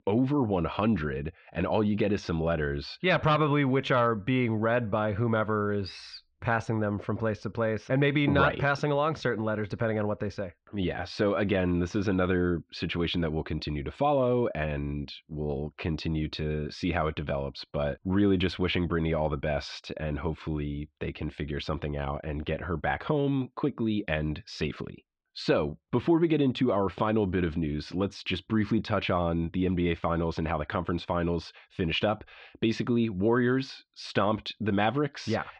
over 100 and all you get is some letters. Yeah, probably which are being read by whomever is Passing them from place to place and maybe not right. passing along certain letters depending on what they say. Yeah. So, again, this is another situation that we'll continue to follow and we'll continue to see how it develops. But, really, just wishing Brittany all the best and hopefully they can figure something out and get her back home quickly and safely. So, before we get into our final bit of news, let's just briefly touch on the NBA Finals and how the conference finals finished up. Basically, Warriors stomped the Mavericks, yeah.